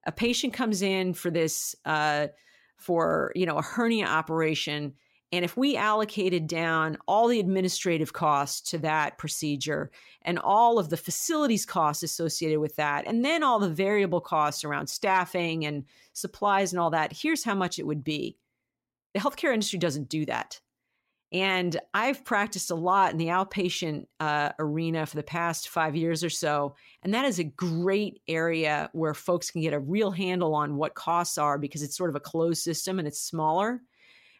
A patient comes in for this, uh, for you know, a hernia operation. And if we allocated down all the administrative costs to that procedure and all of the facilities costs associated with that, and then all the variable costs around staffing and supplies and all that, here's how much it would be. The healthcare industry doesn't do that. And I've practiced a lot in the outpatient uh, arena for the past five years or so. And that is a great area where folks can get a real handle on what costs are because it's sort of a closed system and it's smaller.